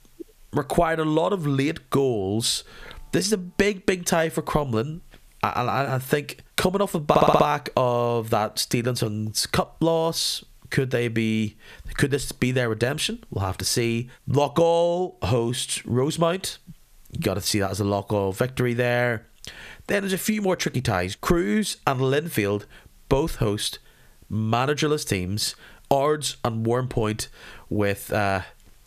required a lot of late goals. This is a big, big tie for Crumlin. I I, I think coming off the back of that Stevenson's cup loss, could they be could this be their redemption? We'll have to see. Lock all Host Rosemount. You gotta see that as a lock victory there. Then there's a few more tricky ties. Cruz and Linfield both host managerless teams. Ord's and Wormpoint with uh,